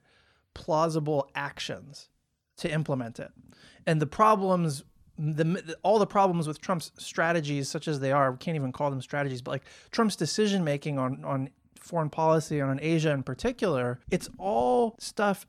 plausible actions to implement it, and the problems, the all the problems with Trump's strategies, such as they are, we can't even call them strategies, but like Trump's decision making on on foreign policy on Asia in particular, it's all stuff